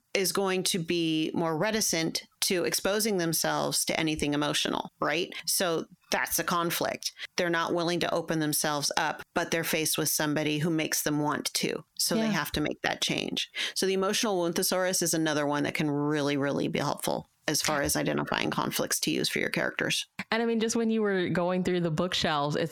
is going to be more reticent to exposing themselves to anything emotional right so that's a conflict they're not willing to open themselves up, but they're faced with somebody who makes them want to. So yeah. they have to make that change. So the emotional wound thesaurus is another one that can really, really be helpful as far as identifying conflicts to use for your characters. And I mean, just when you were going through the bookshelves,